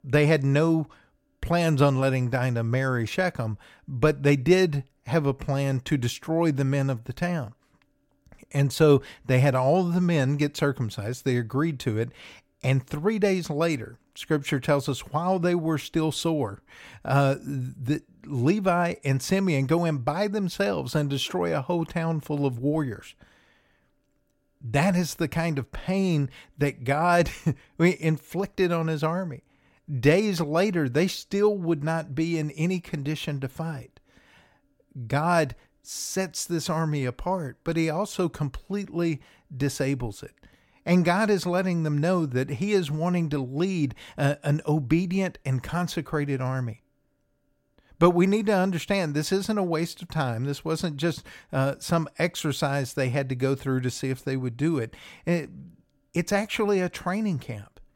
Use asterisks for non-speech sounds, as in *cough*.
they had no plans on letting Dinah marry Shechem, but they did have a plan to destroy the men of the town. And so they had all the men get circumcised, they agreed to it. And three days later, scripture tells us while they were still sore, uh, the, Levi and Simeon go in by themselves and destroy a whole town full of warriors. That is the kind of pain that God *laughs* inflicted on his army. Days later, they still would not be in any condition to fight. God sets this army apart, but he also completely disables it. And God is letting them know that He is wanting to lead a, an obedient and consecrated army. But we need to understand this isn't a waste of time. This wasn't just uh, some exercise they had to go through to see if they would do it. it. It's actually a training camp.